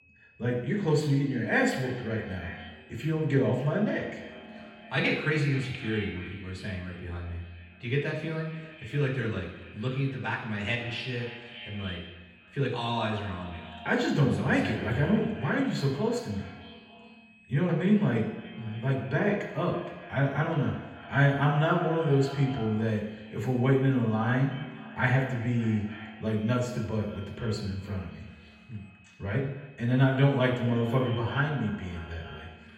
Like you're closer to getting your ass whooped right now if you don't get off my neck. I get crazy insecurity when people are saying right behind me. Do you get that feeling? I feel like they're like looking at the back of my head and shit and like I feel like all eyes are on me. I just don't like it. Like me. I don't why are you so close to me? You know what I mean? Like mm-hmm. like back up. I I don't know. I, I'm not one of those people that if we're waiting in a line, I have to be like nuts to butt with the person in front of me. Right? Mm-hmm. And then I don't like the motherfucker behind me being that way.